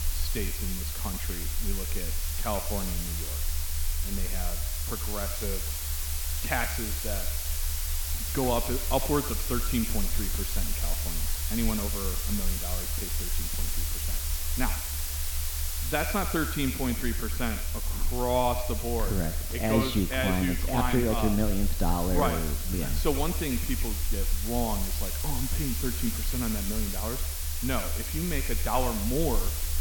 states in this country. We look at California, and New York, and they have progressive taxes that go up upwards of 13.3% in California. Anyone over a million dollars pays 13.3%. Now, that's not 13.3% across the board. Correct. It's it as goes you as climb. You it's climb after like, your millionth dollar. Right. Or so one thing people get wrong is like, oh, I'm paying 13% on that million dollars. No, if you make a dollar more,